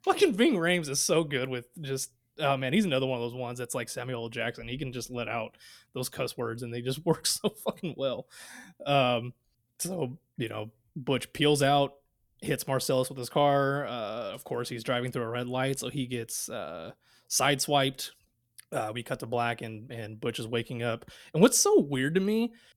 fucking Bing Rames is so good with just, oh man, he's another one of those ones that's like Samuel L. Jackson. He can just let out those cuss words and they just work so fucking well. Um, so, you know. Butch peels out, hits Marcellus with his car. Uh, of course he's driving through a red light, so he gets uh sideswiped. Uh, we cut to black and and Butch is waking up. And what's so weird to me,